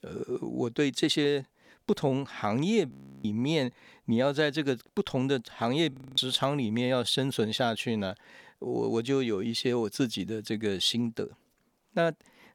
，呃，我对这些不同行业里面，你要在这个不同的行业职场里面要生存下去呢，我我就有一些我自己的这个心得。那